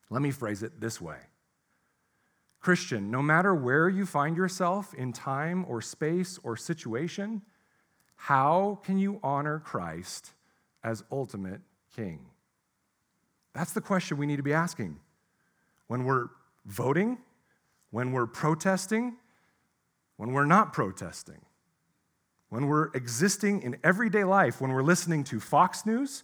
Let me phrase it this way Christian, no matter where you find yourself in time or space or situation, how can you honor Christ as ultimate king? That's the question we need to be asking when we're voting, when we're protesting, when we're not protesting, when we're existing in everyday life, when we're listening to Fox News,